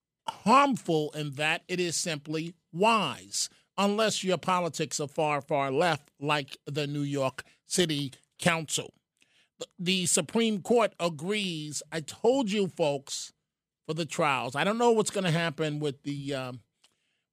harmful in that it is simply wise unless your politics are far far left like the new york city counsel. The Supreme Court agrees. I told you, folks, for the trials. I don't know what's going to happen with the uh,